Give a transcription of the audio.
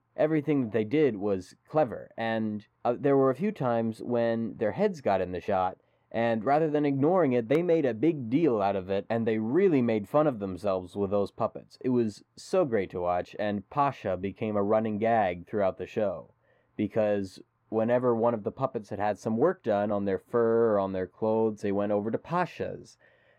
everything that they did was clever. And uh, there were a few times when their heads got in the shot. And rather than ignoring it, they made a big deal out of it. And they really made fun of themselves with those puppets. It was so great to watch. And Pasha became a running gag throughout the show. Because. Whenever one of the puppets had had some work done on their fur or on their clothes, they went over to Pasha's.